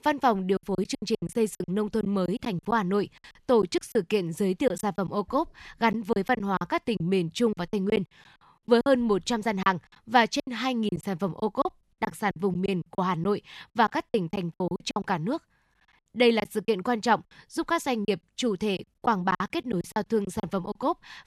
Văn phòng Điều phối Chương trình Xây dựng Nông thôn Mới, thành phố Hà Nội, tổ chức sự kiện giới thiệu sản phẩm ô cốp gắn với văn hóa các tỉnh miền Trung và Tây Nguyên. Với hơn 100 gian hàng và trên 2.000 sản phẩm ô cốp, đặc sản vùng miền của Hà Nội và các tỉnh thành phố trong cả nước, đây là sự kiện quan trọng giúp các doanh nghiệp chủ thể quảng bá kết nối giao thương sản phẩm ô cốp